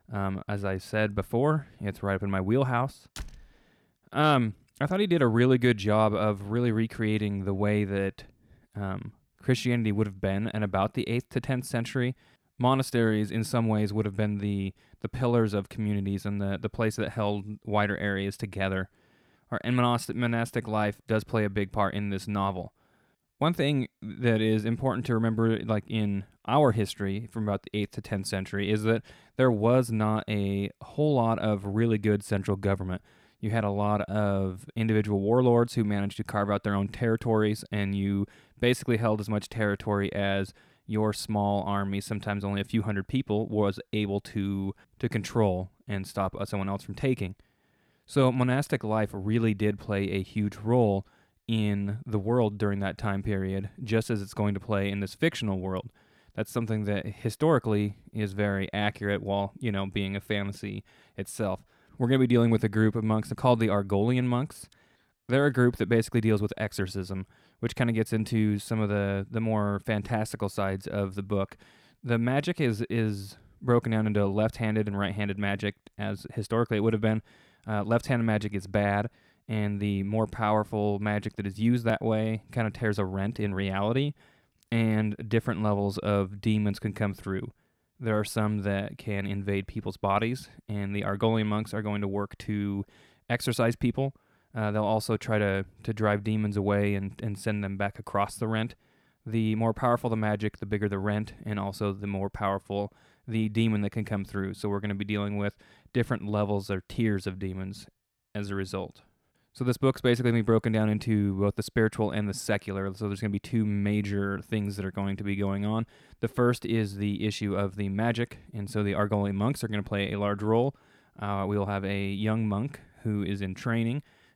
Um, as I said before, it's right up in my wheelhouse. Um, I thought he did a really good job of really recreating the way that. Um, christianity would have been and about the 8th to 10th century monasteries in some ways would have been the, the pillars of communities and the, the place that held wider areas together and monastic life does play a big part in this novel one thing that is important to remember like in our history from about the 8th to 10th century is that there was not a whole lot of really good central government you had a lot of individual warlords who managed to carve out their own territories and you basically held as much territory as your small army sometimes only a few hundred people was able to, to control and stop someone else from taking so monastic life really did play a huge role in the world during that time period just as it's going to play in this fictional world that's something that historically is very accurate while you know being a fantasy itself we're going to be dealing with a group of monks called the Argolian Monks. They're a group that basically deals with exorcism, which kind of gets into some of the, the more fantastical sides of the book. The magic is, is broken down into left handed and right handed magic, as historically it would have been. Uh, left handed magic is bad, and the more powerful magic that is used that way kind of tears a rent in reality, and different levels of demons can come through. There are some that can invade people's bodies, and the Argolian monks are going to work to exorcise people. Uh, they'll also try to, to drive demons away and, and send them back across the rent. The more powerful the magic, the bigger the rent, and also the more powerful the demon that can come through. So, we're going to be dealing with different levels or tiers of demons as a result. So, this book's basically going to be broken down into both the spiritual and the secular. So, there's going to be two major things that are going to be going on. The first is the issue of the magic. And so, the Argoli monks are going to play a large role. Uh, we will have a young monk who is in training